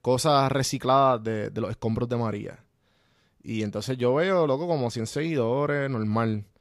cosas recicladas de, de los escombros de María. Y entonces yo veo, loco, como 100 seguidores, normal.